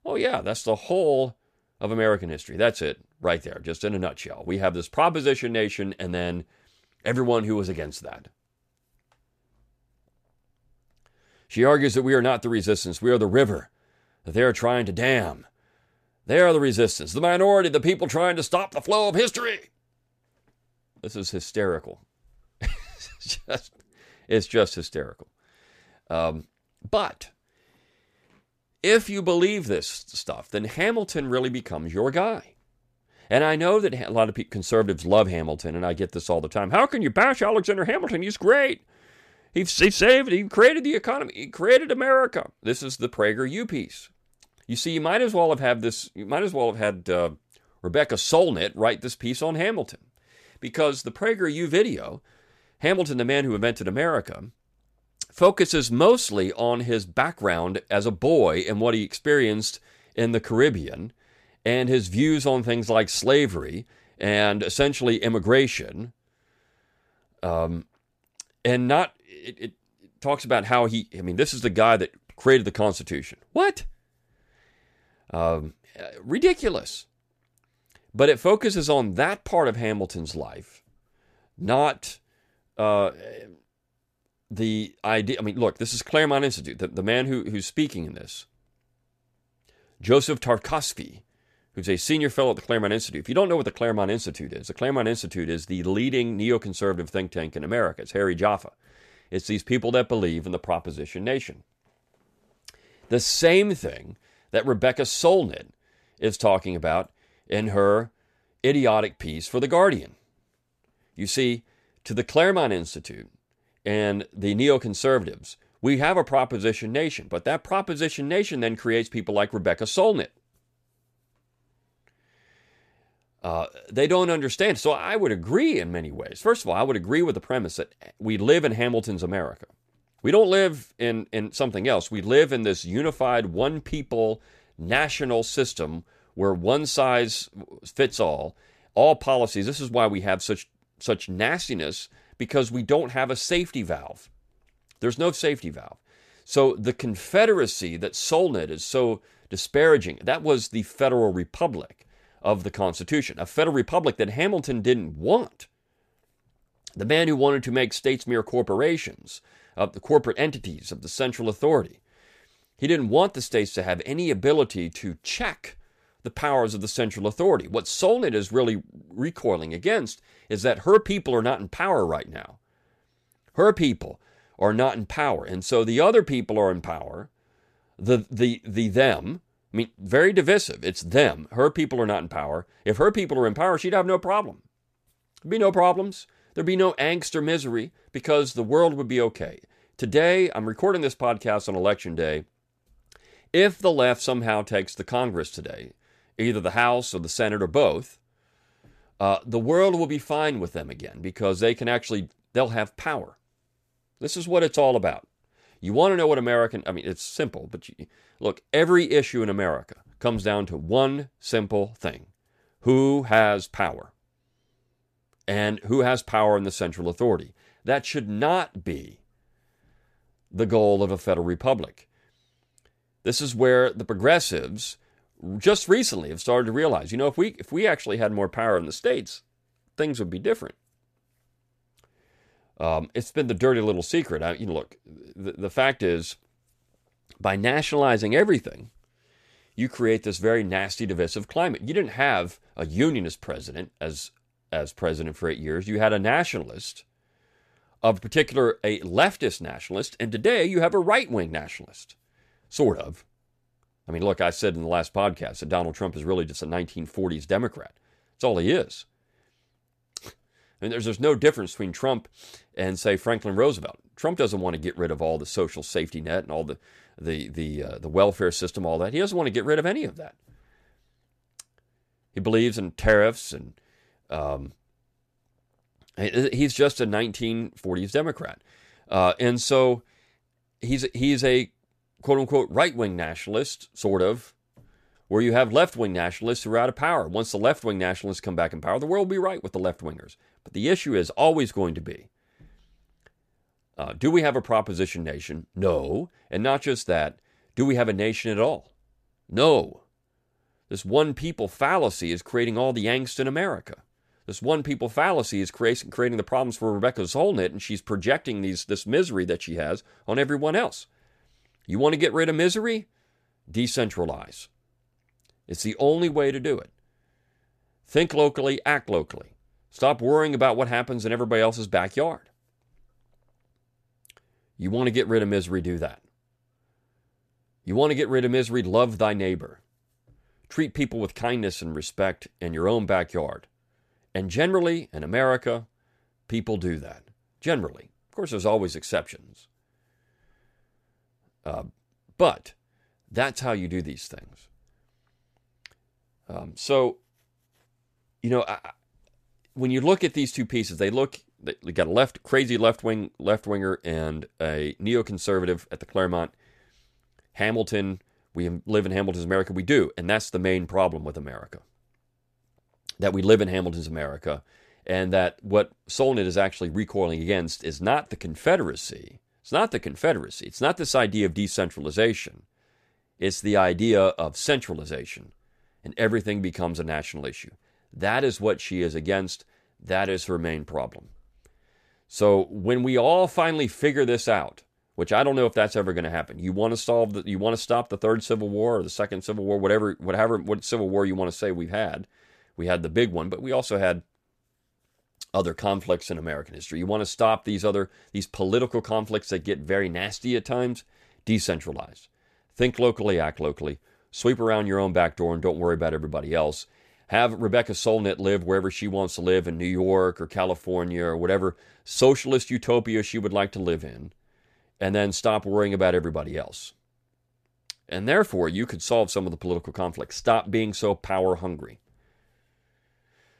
Oh, yeah, that's the whole of American history. That's it, right there, just in a nutshell. We have this proposition nation, and then everyone who was against that. She argues that we are not the resistance, we are the river that they are trying to dam. They are the resistance, the minority, the people trying to stop the flow of history. This is hysterical. it's, just, it's just hysterical. Um, but if you believe this stuff, then Hamilton really becomes your guy. And I know that a lot of conservatives love Hamilton, and I get this all the time. How can you bash Alexander Hamilton? He's great. He, he saved, he created the economy, he created America. This is the Prager U piece. You see, you might as well have had this. You might as well have had uh, Rebecca Solnit write this piece on Hamilton, because the Prager U video, "Hamilton: The Man Who Invented America," focuses mostly on his background as a boy and what he experienced in the Caribbean, and his views on things like slavery and essentially immigration. Um, and not it, it talks about how he. I mean, this is the guy that created the Constitution. What? Um, ridiculous but it focuses on that part of hamilton's life not uh, the idea i mean look this is claremont institute the, the man who, who's speaking in this joseph tarkovsky who's a senior fellow at the claremont institute if you don't know what the claremont institute is the claremont institute is the leading neoconservative think tank in america it's harry jaffa it's these people that believe in the proposition nation the same thing that Rebecca Solnit is talking about in her idiotic piece for The Guardian. You see, to the Claremont Institute and the neoconservatives, we have a proposition nation, but that proposition nation then creates people like Rebecca Solnit. Uh, they don't understand. So I would agree in many ways. First of all, I would agree with the premise that we live in Hamilton's America. We don't live in, in something else. We live in this unified, one people, national system where one size fits all, all policies. This is why we have such, such nastiness because we don't have a safety valve. There's no safety valve. So the Confederacy that Solnit is so disparaging, that was the Federal Republic of the Constitution, a Federal Republic that Hamilton didn't want. The man who wanted to make states mere corporations of the corporate entities of the central authority he didn't want the states to have any ability to check the powers of the central authority what solnit is really recoiling against is that her people are not in power right now her people are not in power and so the other people are in power the, the, the them i mean very divisive it's them her people are not in power if her people are in power she'd have no problem There'd be no problems There'd be no angst or misery because the world would be okay. Today, I'm recording this podcast on Election Day. If the left somehow takes the Congress today, either the House or the Senate or both, uh, the world will be fine with them again because they can actually, they'll have power. This is what it's all about. You want to know what American, I mean, it's simple, but you, look, every issue in America comes down to one simple thing who has power? And who has power in the central authority? That should not be the goal of a federal republic. This is where the progressives, just recently, have started to realize. You know, if we if we actually had more power in the states, things would be different. Um, it's been the dirty little secret. I, you know, look, th- the fact is, by nationalizing everything, you create this very nasty, divisive climate. You didn't have a unionist president as as president for eight years you had a nationalist of particular a leftist nationalist and today you have a right wing nationalist sort of i mean look i said in the last podcast that donald trump is really just a 1940s democrat that's all he is I and mean, there's there's no difference between trump and say franklin roosevelt trump doesn't want to get rid of all the social safety net and all the the the uh, the welfare system all that he doesn't want to get rid of any of that he believes in tariffs and um, he's just a 1940s Democrat, uh, and so he's a, he's a quote unquote right wing nationalist sort of. Where you have left wing nationalists who are out of power. Once the left wing nationalists come back in power, the world will be right with the left wingers. But the issue is always going to be: uh, Do we have a proposition nation? No, and not just that. Do we have a nation at all? No. This one people fallacy is creating all the angst in America. This one people fallacy is creating the problems for Rebecca's whole and she's projecting these, this misery that she has on everyone else. You want to get rid of misery? Decentralize. It's the only way to do it. Think locally, act locally. Stop worrying about what happens in everybody else's backyard. You want to get rid of misery? Do that. You want to get rid of misery? Love thy neighbor. Treat people with kindness and respect in your own backyard. And generally, in America, people do that. Generally, of course, there's always exceptions. Uh, but that's how you do these things. Um, so, you know, I, when you look at these two pieces, they look—they got a left, crazy left-wing left winger and a neoconservative at the Claremont Hamilton. We live in Hamilton's America. We do, and that's the main problem with America that we live in Hamilton's America and that what Solnit is actually recoiling against is not the confederacy it's not the confederacy it's not this idea of decentralization it's the idea of centralization and everything becomes a national issue that is what she is against that is her main problem so when we all finally figure this out which i don't know if that's ever going to happen you want to solve the, you want to stop the third civil war or the second civil war whatever whatever what civil war you want to say we've had we had the big one, but we also had other conflicts in American history. You want to stop these other, these political conflicts that get very nasty at times? Decentralize. Think locally, act locally. Sweep around your own back door and don't worry about everybody else. Have Rebecca Solnit live wherever she wants to live in New York or California or whatever socialist utopia she would like to live in, and then stop worrying about everybody else. And therefore, you could solve some of the political conflicts. Stop being so power hungry.